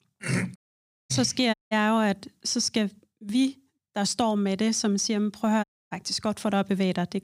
så sker, det er jo, at så skal vi, der står med det, som siger, prøv at høre, faktisk godt for dig at bevæge dig, det